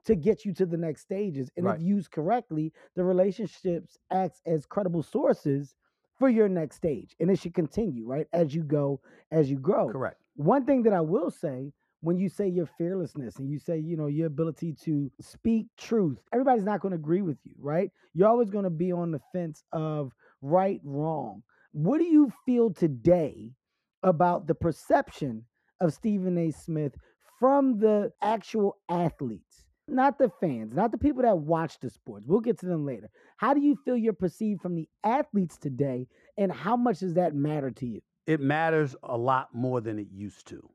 to get you to the next stages. And right. if used correctly, the relationships act as credible sources. For your next stage. And it should continue, right? As you go, as you grow. Correct. One thing that I will say when you say your fearlessness and you say, you know, your ability to speak truth, everybody's not gonna agree with you, right? You're always gonna be on the fence of right, wrong. What do you feel today about the perception of Stephen A. Smith from the actual athletes? Not the fans, not the people that watch the sports. We'll get to them later. How do you feel you're perceived from the athletes today, and how much does that matter to you? It matters a lot more than it used to.